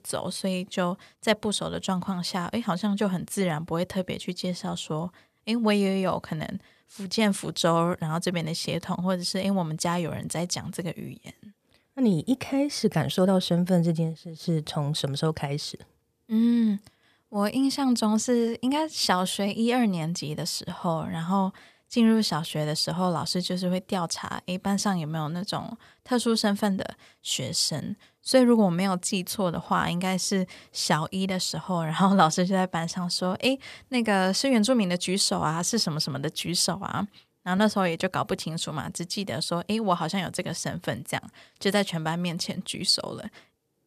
走，所以就在不熟的状况下，哎、欸，好像就很自然，不会特别去介绍说，哎、欸，我也有可能福建福州，然后这边的协同，或者是因为、欸、我们家有人在讲这个语言。那你一开始感受到身份这件事是从什么时候开始？嗯，我印象中是应该小学一二年级的时候，然后。进入小学的时候，老师就是会调查诶班上有没有那种特殊身份的学生。所以如果我没有记错的话，应该是小一的时候，然后老师就在班上说：“诶，那个是原住民的举手啊，是什么什么的举手啊。”然后那时候也就搞不清楚嘛，只记得说：“诶，我好像有这个身份，这样就在全班面前举手